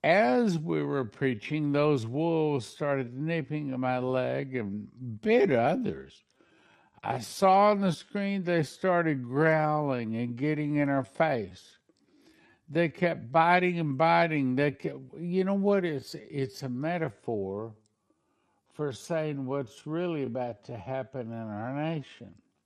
As we were preaching, those wolves started nipping at my leg and bit others. I saw on the screen, they started growling and getting in our face. They kept biting and biting. They kept, you know what? It's, it's a metaphor for saying what's really about to happen in our nation.